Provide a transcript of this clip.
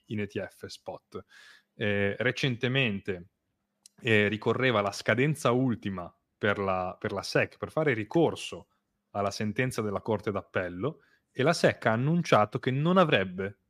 in ETF spot. Eh, recentemente eh, ricorreva la scadenza ultima per la, per la SEC per fare ricorso alla sentenza della Corte d'Appello e la SEC ha annunciato che non avrebbe